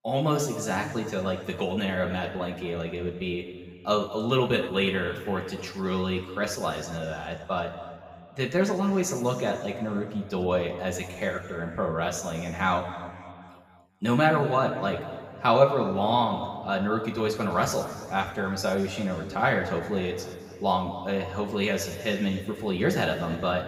almost exactly to like the golden era of Mad Blanky like it would be a, a little bit later for it to truly crystallize into that but that there's a lot of ways to look at like naruki doi as a character in pro wrestling and how no matter what like however long uh, naruki doi is going to wrestle after masao yoshino retires hopefully it's long uh, hopefully he has, has many fruitful years ahead of him but